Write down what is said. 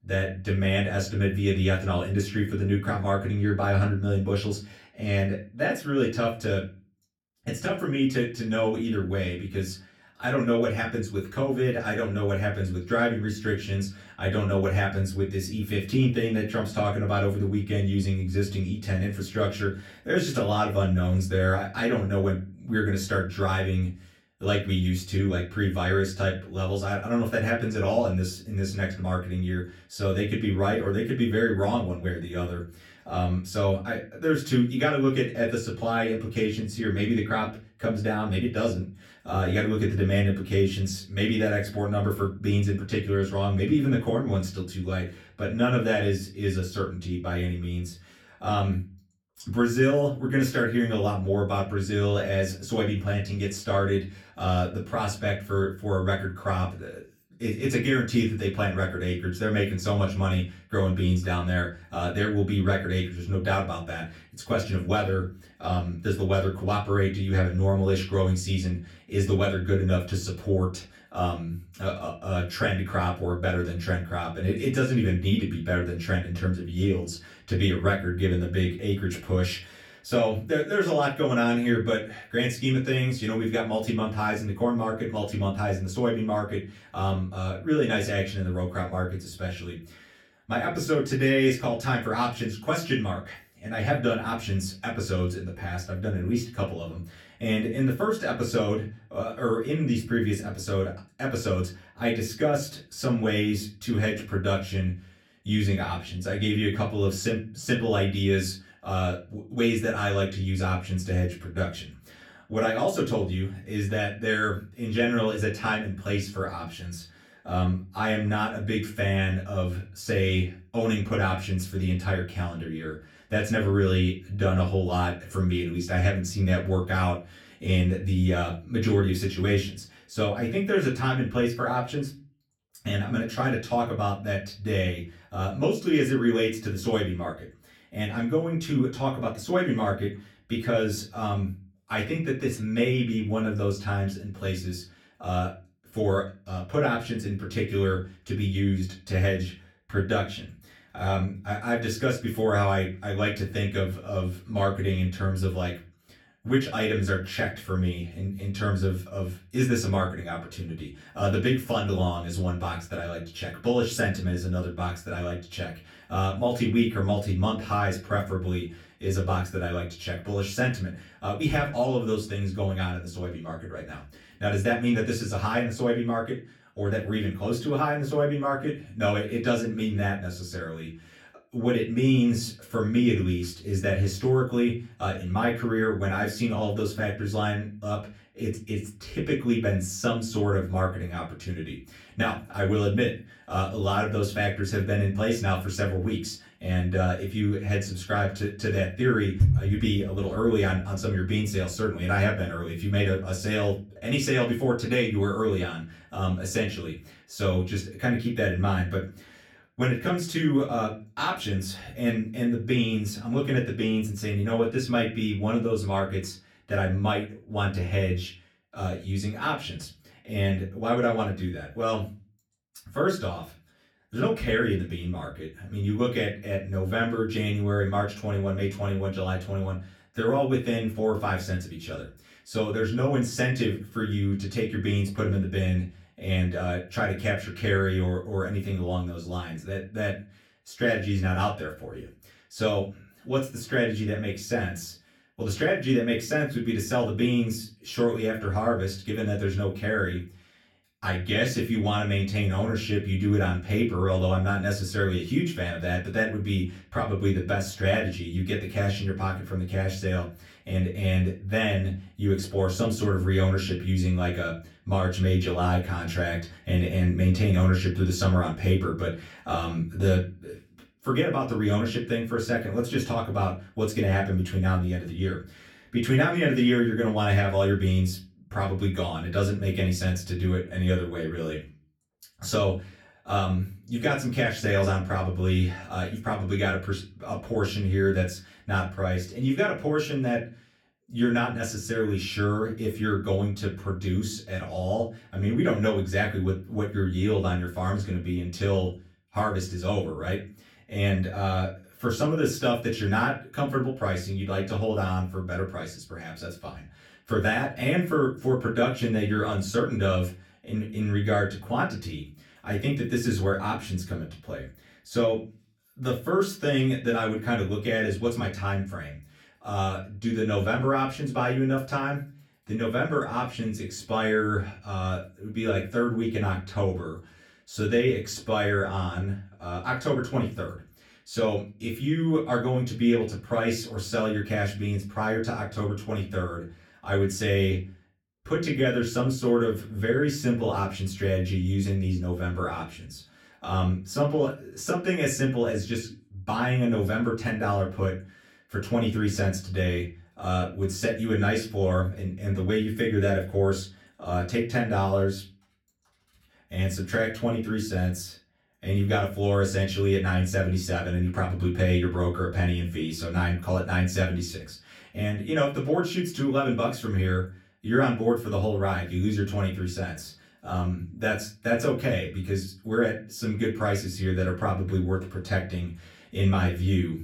that demand estimate via the ethanol industry for the new crop marketing year by 100 million bushels. and that's really tough to it's tough for me to to know either way because i don't know what happens with covid i don't know what happens with driving restrictions i don't know what happens with this e15 thing that trump's talking about over the weekend using existing e10 infrastructure there's just a lot of unknowns there i, I don't know when we're going to start driving like we used to like pre-virus type levels. I, I don't know if that happens at all in this in this next marketing year. So they could be right or they could be very wrong one way or the other. Um so I there's two you got to look at at the supply implications here. Maybe the crop comes down, maybe it doesn't. Uh you got to look at the demand implications. Maybe that export number for beans in particular is wrong. Maybe even the corn one's still too light, but none of that is is a certainty by any means. Um Brazil, we're going to start hearing a lot more about Brazil as soybean planting gets started. Uh, the prospect for, for a record crop, it, it's a guarantee that they plant record acres. They're making so much money growing beans down there. Uh, there will be record acres. There's no doubt about that. It's a question of weather. Um, does the weather cooperate? Do you have a normal ish growing season? Is the weather good enough to support? Um, a, a trend crop or a better than trend crop, and it, it doesn't even need to be better than trend in terms of yields to be a record, given the big acreage push. So there, there's a lot going on here, but grand scheme of things, you know, we've got multi-month highs in the corn market, multi-month highs in the soybean market, um, uh, really nice action in the row crop markets, especially. My episode today is called "Time for Options?" Question mark. And I have done options episodes in the past. I've done at least a couple of them. And in the first episode, uh, or in these previous episode episodes, I discussed some ways to hedge production using options. I gave you a couple of sim- simple ideas, uh, w- ways that I like to use options to hedge production. What I also told you is that there, in general, is a time and place for options. Um, I am not a big fan of say. Owning put options for the entire calendar year. That's never really done a whole lot for me, at least. I haven't seen that work out in the uh, majority of situations. So I think there's a time and place for options, and I'm going to try to talk about that today, uh, mostly as it relates to the soybean market. And I'm going to talk about the soybean market because um, I think that this may be one of those times and places uh, for uh, put options in particular to be used to hedge. Production. Um, I, I've discussed before how I, I like to think of of marketing in terms of like which items are checked for me in, in terms of, of is this a marketing opportunity? Uh, the big fund along is one box that I like to check. Bullish sentiment is another box that I like to check. Uh, multi week or multi month highs, preferably, is a box that I like to check. Bullish sentiment. Uh, we have all of those things going on in the soybean market right now. Now, does that mean that this is a high in the soybean market? or that we're even close to a high in the soybean market no it, it doesn't mean that necessarily what it means for me at least is that historically uh, in my career when i've seen all of those factors line up it's it's typically been some sort of marketing opportunity now i will admit uh, a lot of those factors have been in place now for several weeks and uh, if you had subscribed to, to that theory uh, you'd be a little early on, on some of your bean sales certainly and i have been early if you made a, a sale any sale before today you were early on um, essentially so just kind of keep that in mind but when it comes to uh, options and and the beans i'm looking at the beans and saying you know what this might be one of those markets that i might want to hedge uh, using options and why would i want to do that well first off there's no carry in the bean market. I mean, you look at at November, January, March twenty one, May twenty one, July twenty one. They're all within four or five cents of each other. So there's no incentive for you to take your beans, put them in the bin, and uh, try to capture carry or or anything along those lines. That that strategy is not out there for you. So what's the strategy that makes sense? Well, the strategy that makes sense would be to sell the beans shortly after harvest, given that there's no carry. I guess if you want to maintain ownership, you do it on paper. Although I'm not necessarily a huge fan of that, but that would be probably the best strategy. You get the cash in your pocket from the cash sale and, and then you explore some sort of re-ownership using like a March, May, July contract and, and maintain ownership through the summer on paper. But, um, the forget about the re-ownership thing for a second. Let's just talk about what's going to happen between now and the end of the year. Between now and the end of the year, you're going to want to have all your beans. Probably gone. It doesn't make any sense to do it any other way, really. So, um, you've got some cash sales on, probably. Uh, you've probably got a, per- a portion here that's not priced, and you've got a portion that you're not necessarily sure if you're going to produce at all. I mean, we don't know exactly what, what your yield on your farm is going to be until harvest is over, right? And uh, for some of this stuff that you're not comfortable pricing, you'd like to hold on for better prices, perhaps that's fine. For that, and for for production that you're uncertain of in, in regard to quantity, I think that this is where options come into play. So the first thing that I would kind of look at is what's my time frame? Uh, do the November options buy you enough time? The November options expire uh, it would be like third week in October. So they expire on. Uh, October 23rd. So, if you are going to be able to price or sell your cash beans prior to October 23rd, I would say put together some sort of very simple option strategy using these November options. Um, simple, something as simple as just buying a November ten dollar put for twenty three cents today uh, would set you a nice floor. And, and the way you figure that, of course, uh, take ten dollars and subtract twenty three cents. And you've got a floor essentially at 977 and you probably pay your broker a penny in fee. So nine, call it 976. And, you know, if the board shoots to 11 bucks from here, you're on board for the whole ride. You lose your 23 cents. Um, that's, that's okay because we're at some good prices here that are probably worth protecting in my view.